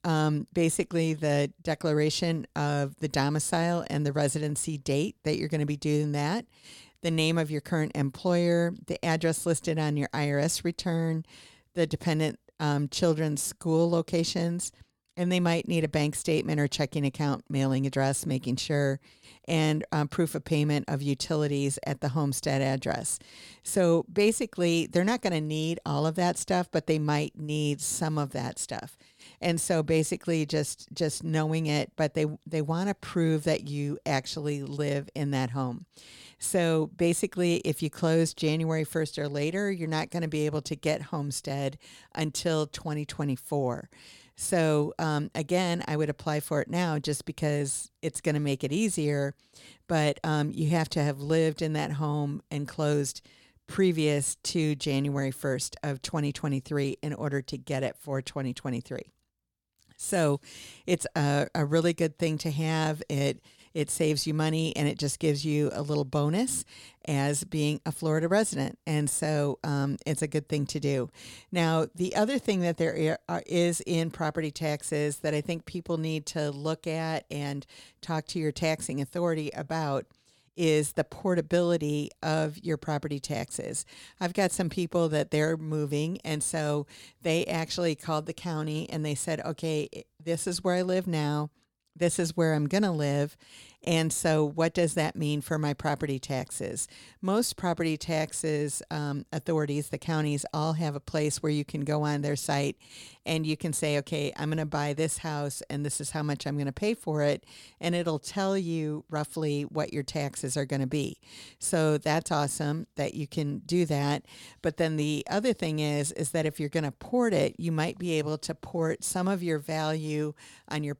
Um, basically, the declaration of the domicile and the residency date that you're going to be doing that. The name of your current employer, the address listed on your IRS return, the dependent um, children's school locations. And they might need a bank statement or checking account, mailing address, making sure, and um, proof of payment of utilities at the homestead address. So basically, they're not gonna need all of that stuff, but they might need some of that stuff. And so, basically, just just knowing it, but they they want to prove that you actually live in that home. So, basically, if you close January first or later, you are not going to be able to get homestead until twenty twenty four. So, um, again, I would apply for it now just because it's going to make it easier. But um, you have to have lived in that home and closed previous to January first of twenty twenty three in order to get it for twenty twenty three. So it's a, a really good thing to have. It, it saves you money and it just gives you a little bonus as being a Florida resident. And so um, it's a good thing to do. Now, the other thing that there are, is in property taxes that I think people need to look at and talk to your taxing authority about. Is the portability of your property taxes? I've got some people that they're moving, and so they actually called the county and they said, Okay, this is where I live now, this is where I'm gonna live. And so what does that mean for my property taxes? Most property taxes um, authorities, the counties all have a place where you can go on their site and you can say, okay, I'm going to buy this house and this is how much I'm going to pay for it. And it'll tell you roughly what your taxes are going to be. So that's awesome that you can do that. But then the other thing is, is that if you're going to port it, you might be able to port some of your value on your